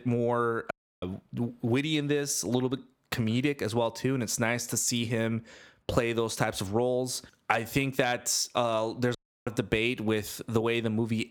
more uh, witty in this, a little bit comedic as well, too. And it's nice to see him. Play those types of roles. I think that uh, there's of debate with the way the movie